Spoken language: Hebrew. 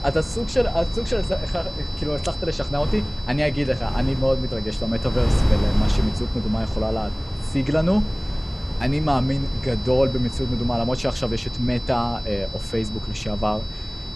אתה סוג של, את הסוג של, כאילו, הצלחת לשכנע אותי? אני אגיד לך, אני מאוד מתרגש למטאוורס ולמה שמציאות מדומה יכולה להציג לנו. אני מאמין גדול במציאות מדומה, למרות שעכשיו יש את מטא אה, או פייסבוק לשעבר,